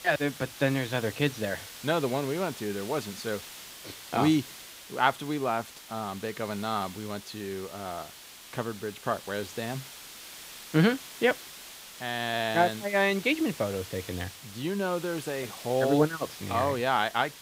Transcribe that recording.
but then there's other kids there. No, the one we went to, there wasn't. So oh. we, after we left um, Bake Oven Knob, we went to uh, Covered Bridge Park. Where's Dan? Mhm. Yep. And uh, my, uh, engagement photos taken there. Do you know there's a whole everyone else? In oh area. yeah, I, I